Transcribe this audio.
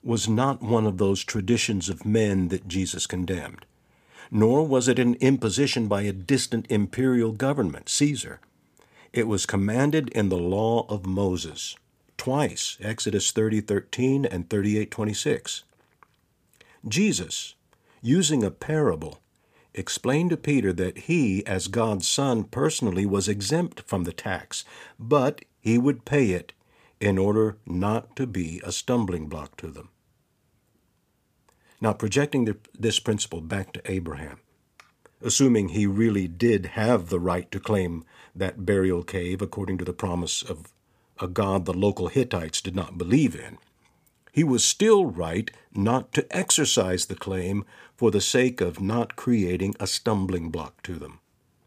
was not one of those traditions of men that Jesus condemned, nor was it an imposition by a distant imperial government, Caesar. It was commanded in the law of Moses twice exodus 3013 and 3826 jesus using a parable explained to peter that he as god's son personally was exempt from the tax but he would pay it in order not to be a stumbling block to them now projecting the, this principle back to abraham assuming he really did have the right to claim that burial cave according to the promise of a god the local Hittites did not believe in, he was still right not to exercise the claim for the sake of not creating a stumbling block to them.